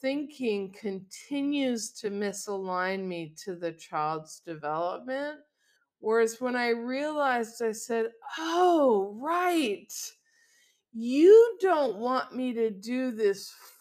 continues to misalign me to the child's development. Whereas when I realized I said, "Oh, right. You don't want me to do this